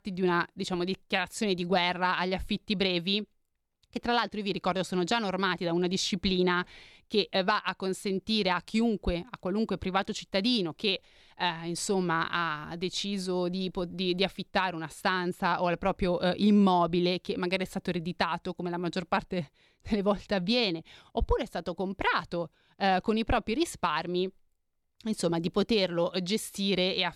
di una diciamo, dichiarazione di guerra agli affitti brevi, che tra l'altro io vi ricordo sono già normati da una disciplina che va a consentire a chiunque, a qualunque privato cittadino che eh, insomma, ha deciso di, di, di affittare una stanza o al proprio eh, immobile che magari è stato ereditato come la maggior parte delle volte avviene, oppure è stato comprato eh, con i propri risparmi. Insomma, di poterlo gestire e